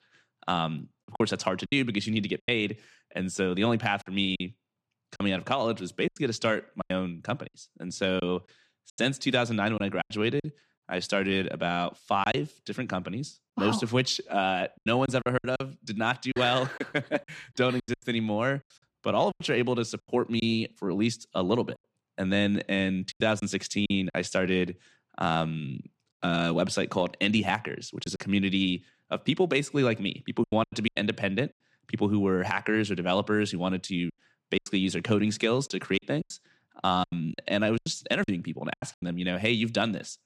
Um, of course, that's hard to do because you need to get paid. And so the only path for me coming out of college was basically to start my own companies. And so since 2009, when I graduated, I started about five different companies, wow. most of which uh, no one's ever heard of, did not do well, don't exist anymore, but all of which are able to support me for at least a little bit. And then in 2016, I started. Um, a website called Indie Hackers, which is a community of people basically like me, people who wanted to be independent, people who were hackers or developers who wanted to basically use their coding skills to create things. Um, and I was just interviewing people and asking them, you know, hey, you've done this.